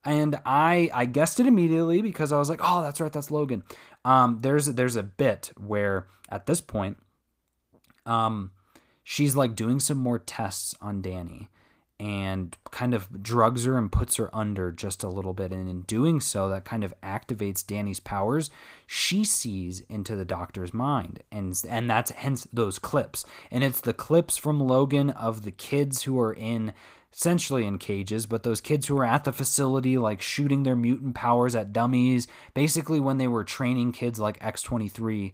And I I guessed it immediately because I was like, oh, that's right, that's Logan. Um, there's there's a bit where at this point, um, she's like doing some more tests on Danny and kind of drugs her and puts her under just a little bit and in doing so that kind of activates danny's powers she sees into the doctor's mind and and that's hence those clips and it's the clips from logan of the kids who are in essentially in cages but those kids who are at the facility like shooting their mutant powers at dummies basically when they were training kids like x-23